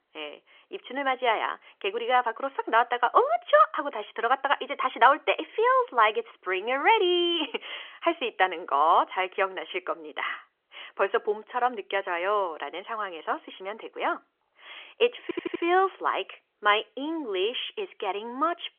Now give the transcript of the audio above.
예, 네, 입춘을 맞이하여 개구리가 밖으로 쏙 나왔다가 어머 쵸 하고 다시 들어갔다가 이제 다시 나올 때 it feels like it's spring already 할수 있다는 거잘 기억나실 겁니다. 벌써 봄처럼 느껴져요라는 상황에서 쓰시면 되고요. It feels like my English is getting much